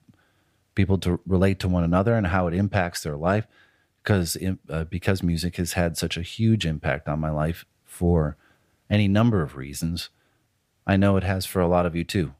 people to relate to one another and how it impacts their life because uh, because music has had such a huge impact on my life for any number of reasons I know it has for a lot of you too.